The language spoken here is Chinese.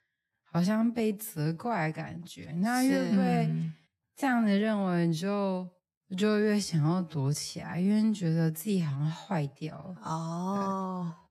好像被责怪感觉，那越被这样子认为就就越想要躲起来，因为觉得自己好像坏掉了